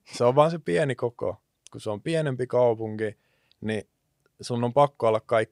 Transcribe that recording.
se on vaan se pieni koko. Kun se on pienempi kaupunki, niin sun on pakko olla